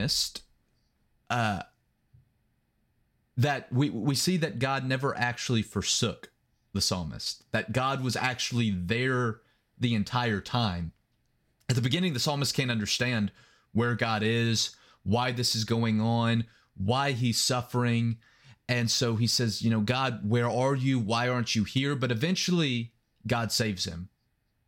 uh that we we see that God never actually forsook. The psalmist, that God was actually there the entire time. At the beginning, the psalmist can't understand where God is, why this is going on, why he's suffering. And so he says, You know, God, where are you? Why aren't you here? But eventually, God saves him.